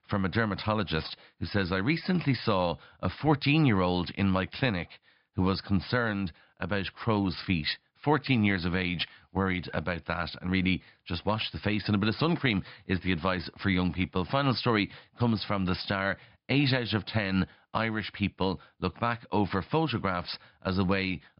from a dermatologist who says, I recently saw a 14 year old in my clinic. Who was concerned about crow's feet 14 years of age worried about that and really just wash the face and a bit of sun cream is the advice for young people final story comes from the star 8 out of 10 irish people look back over photographs as a way